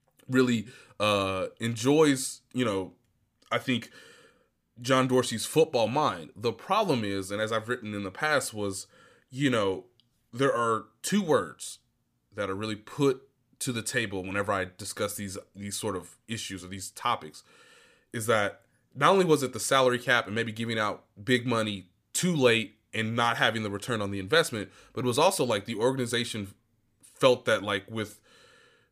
Really uh, enjoys, you know. I think John Dorsey's football mind. The problem is, and as I've written in the past, was, you know, there are two words that are really put to the table whenever I discuss these these sort of issues or these topics, is that not only was it the salary cap and maybe giving out big money too late and not having the return on the investment, but it was also like the organization felt that like with